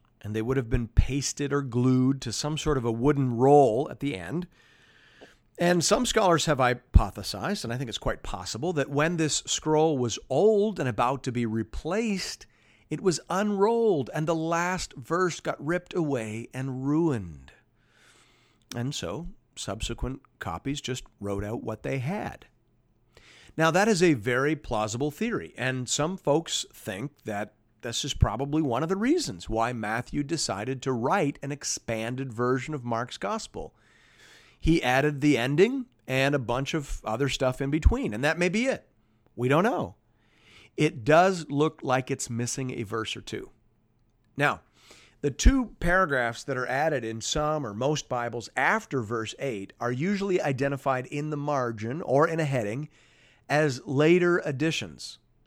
And they would have been pasted or glued to some sort of a wooden roll at the end. And some scholars have hypothesized, and I think it's quite possible, that when this scroll was old and about to be replaced, it was unrolled and the last verse got ripped away and ruined. And so subsequent copies just wrote out what they had. Now, that is a very plausible theory, and some folks think that this is probably one of the reasons why Matthew decided to write an expanded version of Mark's Gospel. He added the ending and a bunch of other stuff in between, and that may be it. We don't know. It does look like it's missing a verse or two. Now, the two paragraphs that are added in some or most Bibles after verse 8 are usually identified in the margin or in a heading as later additions.